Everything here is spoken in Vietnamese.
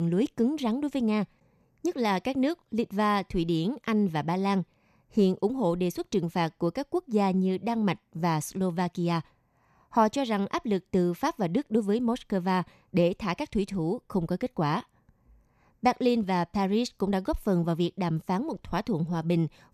lưới cứng rắn đối với Nga, nhất là các nước Litva, Thụy Điển, Anh và Ba Lan, hiện ủng hộ đề xuất trừng phạt của các quốc gia như Đan Mạch và Slovakia. Họ cho rằng áp lực từ Pháp và Đức đối với Moscow để thả các thủy thủ không có kết quả. Berlin và Paris cũng đã góp phần vào việc đàm phán một thỏa thuận hòa bình